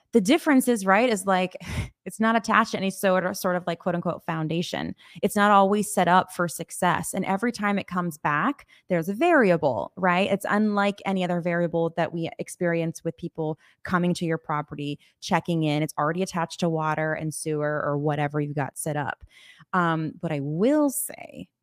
the difference is right is like it's not attached to any sort of, sort of like quote-unquote foundation it's not always set up for success and every time it comes back there's a variable right it's unlike any other variable that we experience with people coming to your property checking in it's already attached to water and sewer or whatever you've got set up um what i will say